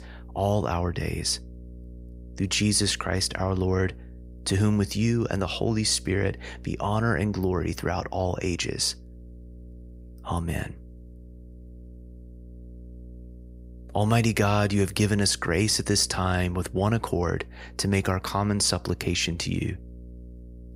all our days. Through Jesus Christ our Lord, to whom with you and the Holy Spirit be honor and glory throughout all ages. Amen. Almighty God, you have given us grace at this time with one accord to make our common supplication to you.